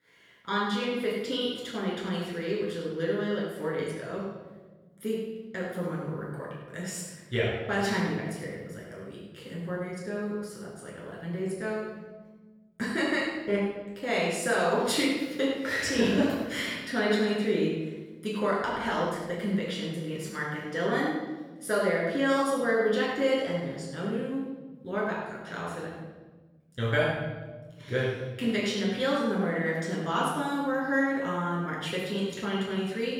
On June fifteenth, twenty twenty-three, which is literally like four days ago, the uh, from when we're recording this. Yeah. By the time you guys hear it, it was like a week and four days ago. So that's like eleven days ago. okay. okay, so June fifteenth, twenty twenty-three. The court upheld the convictions against Mark and Dylan, so their appeals were rejected, and there's no new Laura Babcock trial for them. Okay, good. Conviction appeals in the murder of Tim Bosma were heard on March 15,